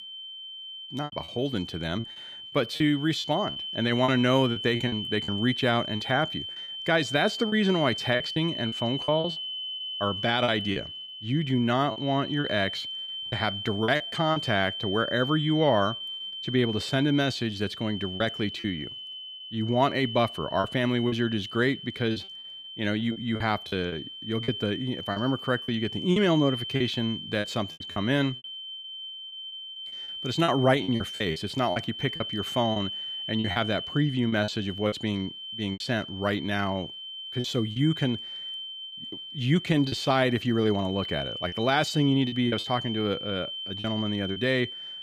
not beholden to them, but to respond. And they want to know that they can they can reach out and tap you, guys. That's the reason why texting and phone calls are a bad idea. You do not want your ex to have direct contact to wherever you are to be able to send a message that's going directly to you you want a buffer our family wizard is great because you know you, you have to you'll get the if i remember correctly you get the email notification that something's come in but it's not right in your face it's not like you pick up your phone and you have that preview message of what's being being sent right now because so you can you can decide if you really want to look at it. Like the last thing you need to be—I was talking to a, a, a gentleman the other day,